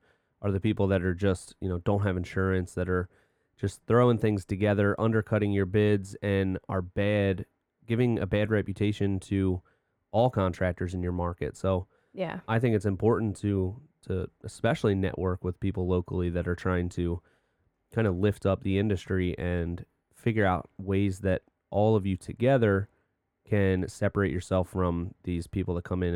are the people that are just, you know, don't have insurance, that are just throwing things together, undercutting your bids, and are bad, giving a bad reputation to. All contractors in your market. So, yeah, I think it's important to to especially network with people locally that are trying to kind of lift up the industry and figure out ways that all of you together can separate yourself from these people that come in